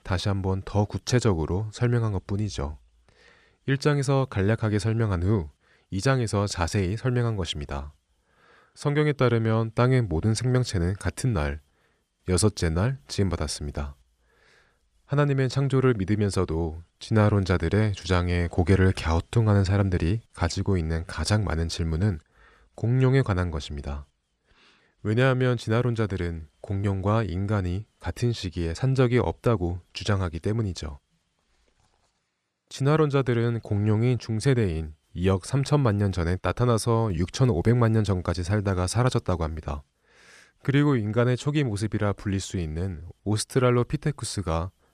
다시 한번 더 구체적으로 설명한 것 뿐이죠. 1장에서 간략하게 설명한 후 2장에서 자세히 설명한 것입니다. 성경에 따르면 땅의 모든 생명체는 같은 날, 여섯째 날지음 받았습니다. 하나님의 창조를 믿으면서도 진화론자들의 주장에 고개를 갸우뚱하는 사람들이 가지고 있는 가장 많은 질문은 공룡에 관한 것입니다. 왜냐하면 진화론자들은 공룡과 인간이 같은 시기에 산 적이 없다고 주장하기 때문이죠. 진화론자들은 공룡이 중세대인 2억 3천만년 전에 나타나서 6천 5백만년 전까지 살다가 사라졌다고 합니다. 그리고 인간의 초기 모습이라 불릴 수 있는 오스트랄로 피테쿠스가